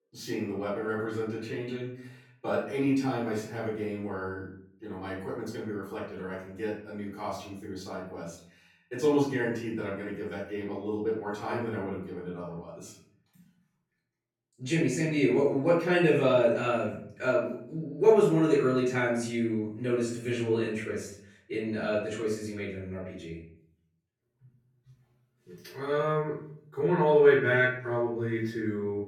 Seeing the weapon represented changing, but anytime I have a game where you know my equipment's going to be reflected or I can get a new costume through a side quest, it's almost guaranteed that I'm going to give that game a little bit more time than I would have given it otherwise. Jimmy, same to you. What, what kind of uh, uh, uh, what was one of the early times you noticed visual interest in uh, the choices you made in an RPG? Um, going all the way back probably to.